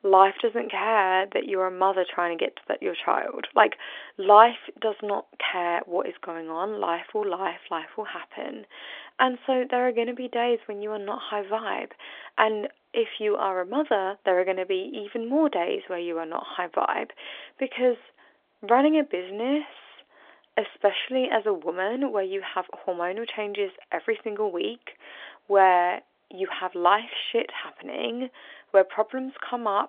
life doesn't care that you're a mother trying to get to that your child. Like, life does not care what is going on. Life will life, life will happen. And so there are gonna be days when you are not high vibe. And if you are a mother, there are gonna be even more days where you are not high vibe. Because running a business, especially as a woman, where you have hormonal changes every single week, where you have life shit happening where problems come